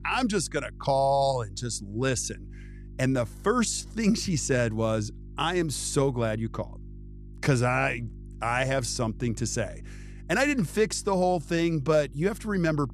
I'm just going to call and just listen. And the first thing she said was I am so glad you called cuz I I have something to say. And I didn't fix the whole thing but you have to remember